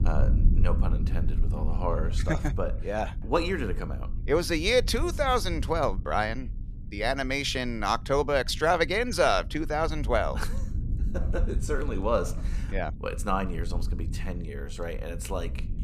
no pun intended with all the horror stuff but yeah what year did it come out it was the year 2012 brian the animation october extravaganza of 2012 it certainly was yeah well it's nine years almost gonna be 10 years right and it's like